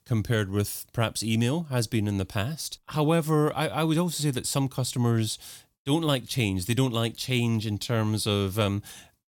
compared with perhaps email has been in the past. However, I, I would also say that some customers don't like change, they don't like change in terms of um,